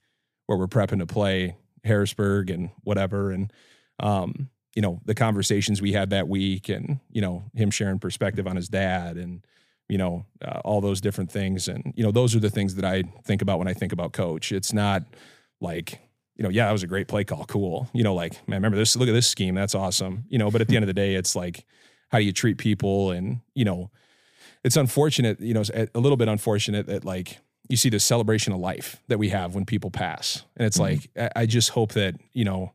where we're prepping to play Harrisburg and whatever. And, um, you know the conversations we had that week, and you know him sharing perspective on his dad, and you know uh, all those different things, and you know those are the things that I think about when I think about Coach. It's not like you know, yeah, that was a great play call, cool. You know, like man, remember this? Look at this scheme, that's awesome. You know, but at the end of the day, it's like how do you treat people? And you know, it's unfortunate. You know, it's a little bit unfortunate that like you see the celebration of life that we have when people pass, and it's mm-hmm. like I just hope that you know